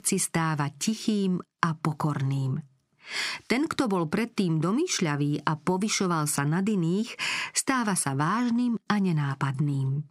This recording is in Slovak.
stáva tichým a pokorným. Ten, kto bol predtým domýšľavý a povyšoval sa nad iných, stáva sa vážnym a nenápadným.